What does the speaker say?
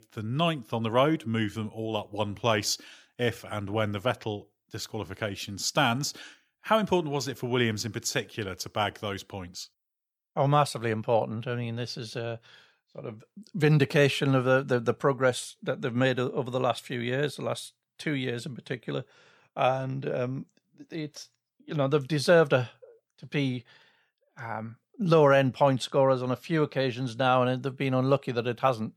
and ninth on the road. Move them all up one place if and when the Vettel disqualification stands. How important was it for Williams in particular to bag those points? Oh, massively important. I mean, this is a. Uh... Sort of vindication of the, the the progress that they've made over the last few years, the last two years in particular, and um, it's you know they've deserved a, to be um, lower end point scorers on a few occasions now, and they've been unlucky that it hasn't